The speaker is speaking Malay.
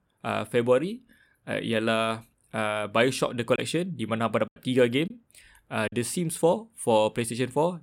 uh, Februari uh, ialah uh, BioShock the Collection di mana hampa dapat tiga game uh, The Sims 4 for PlayStation